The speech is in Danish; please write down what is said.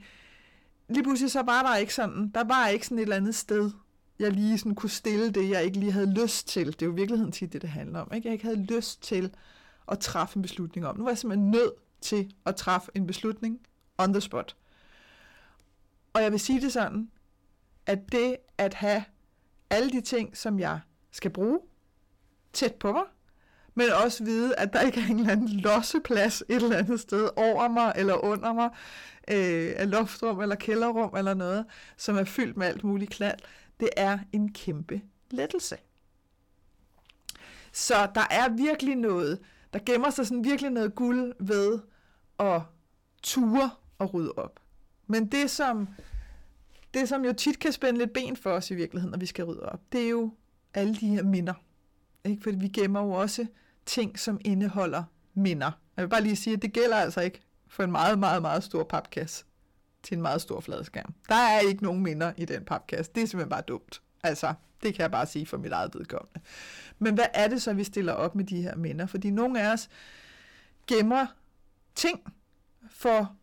lige pludselig så var der ikke sådan, der var ikke sådan et eller andet sted, jeg lige sådan kunne stille det, jeg ikke lige havde lyst til. Det er jo i virkeligheden tit, det det handler om. Ikke? Jeg ikke havde lyst til at træffe en beslutning om. Nu var jeg simpelthen nødt til at træffe en beslutning on the spot. Og jeg vil sige det sådan, at det at have alle de ting, som jeg skal bruge, tæt på mig, men også vide, at der ikke er en eller anden losseplads et eller andet sted over mig eller under mig, af øh, loftrum eller kælderrum eller noget, som er fyldt med alt muligt knald, det er en kæmpe lettelse. Så der er virkelig noget, der gemmer sig sådan virkelig noget guld ved at ture og rydde op. Men det som, det som, jo tit kan spænde lidt ben for os i virkeligheden, når vi skal rydde op, det er jo alle de her minder. Ikke? Fordi vi gemmer jo også ting, som indeholder minder. Jeg vil bare lige sige, at det gælder altså ikke for en meget, meget, meget stor papkasse til en meget stor fladskærm. Der er ikke nogen minder i den papkasse. Det er simpelthen bare dumt. Altså, det kan jeg bare sige for mit eget vedkommende. Men hvad er det så, vi stiller op med de her minder? Fordi nogle af os gemmer ting for